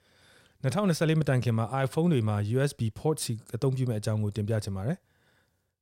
2024မှတိုင်ခင်မှာ iPhone တွေမှာ USB port C အသုံးပြုမဲ့အကြောင်းကိုတင်ပြချင်ပါတယ်